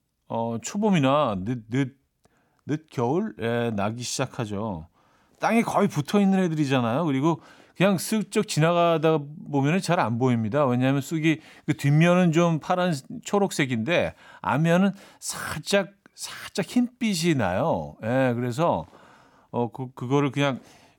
어, 초봄이나 늦, 늦, 늦 겨울, 에 예, 나기 시작하죠. 땅에 거의 붙어 있는 애들이잖아요. 그리고 그냥 슬쩍 지나가다 보면은 잘안 보입니다. 왜냐하면 쑥이 그 뒷면은 좀 파란, 초록색인데, 앞면은 살짝, 살짝 흰빛이 나요. 예, 그래서, 어, 그, 그거를 그냥